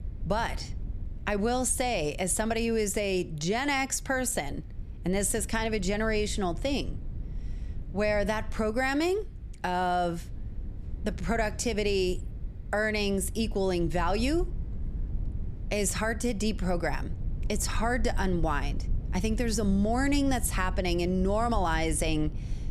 but i will say as somebody who is a gen x person and this is kind of a generational thing where that programming of the productivity earnings equaling value is hard to deprogram it's hard to unwind i think there's a mourning that's happening in normalizing